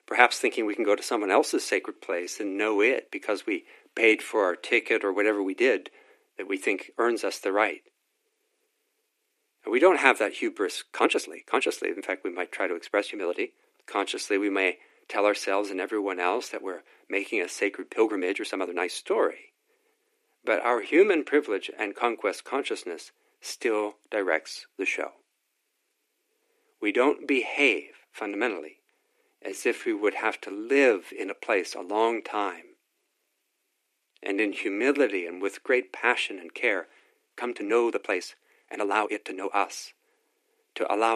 perhaps thinking we can go to someone else's sacred place and know it because we paid for our ticket or whatever we did that we think earns us the right. We don't have that hubris consciously. Consciously, in fact, we might try to express humility. Consciously, we may tell ourselves and everyone else that we're making a sacred pilgrimage or some other nice story. But our human privilege and conquest consciousness still directs the show. We don't behave fundamentally as if we would have to live in a place a long time and in humility and with great passion and care come to know the place. And allow it to know us, to